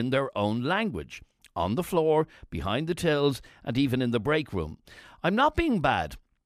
their own language.' on the floor behind the tills and even in the break room i'm not being bad